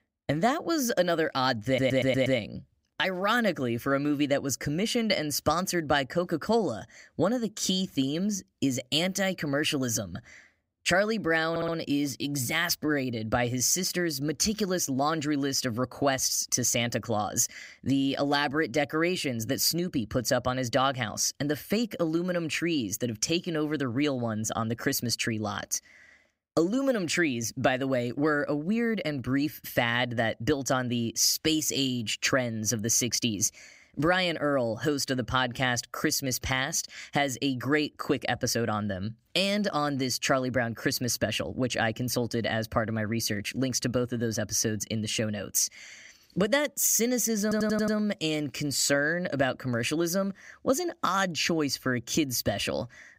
And that was another odd thing. Ironically, for a movie that was commissioned and sponsored by Coca Cola, one of the key themes is anti commercialism. Charlie Brown is exasperated by his sister's meticulous laundry list of requests to Santa Claus, the elaborate decorations that Snoopy puts up on his doghouse, and the fake aluminum trees that have taken over the real ones on the Christmas tree lot. Aluminum trees, by the way, were a weird and brief fad that built on the space age trends of the 60s. Brian Earle, host of the podcast Christmas Past, has a great quick episode on them, and on this Charlie Brown Christmas special, which I consulted as part of my research. Links to both of those episodes in the show notes. But that cynicism and concern about commercialism was an odd choice for a kids' special,